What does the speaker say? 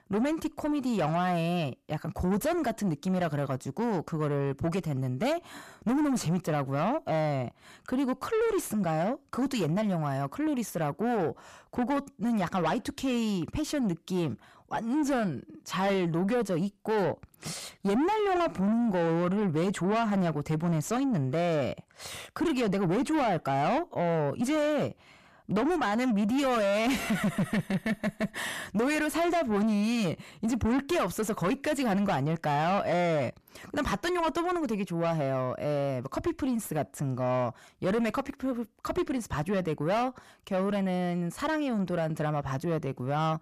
로맨틱 코미디 영화에 약간 고전 같은 느낌이라 그래 가지고 그거를 보게 됐는데 너무너무 재밌더라고요. 예. 그리고 클로리스인가요 그것도 옛날 영화예요. 클로리스라고 그거는 약간 Y2K 패션 느낌. 완전 잘 녹여져 있고 옛날 영화 보는 거를 왜 좋아하냐고 대본에 써 있는데, 그러게요. 내가 왜 좋아할까요? 어, 이제, 너무 많은 미디어에 노예로 살다 보니 이제 볼게 없어서 거기까지 가는 거 아닐까요? 예. 그다음 봤던 영화 또 보는 거 되게 좋아해요. 예. 뭐 커피 프린스 같은 거 여름에 커피 커피 프린스 봐줘야 되고요. 겨울에는 사랑의 온도라는 드라마 봐줘야 되고요.